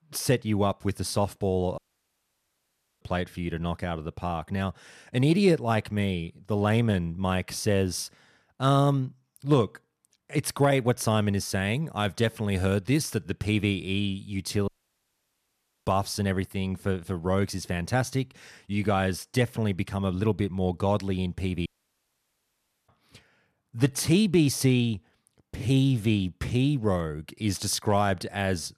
set you up with a softball, plate for you to knock out of the park. Now, an idiot like me, the layman, Mike, says, um, look, it's great what Simon is saying. I've definitely heard this that the PVE utility buffs and everything for, for rogues is fantastic. You guys definitely become a little bit more godly in PvE. the TBC PvP rogue is described as